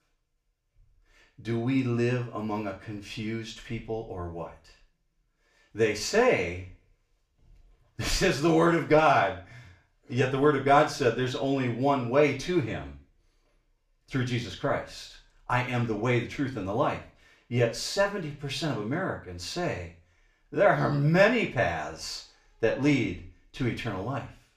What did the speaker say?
Do we live among a confused people or what? They say, This is the oh. Word of God. Yet the Word of God said there's only one way to Him through Jesus Christ. I am the way, the truth, and the life. Yet 70% of Americans say there are many paths that lead to eternal life.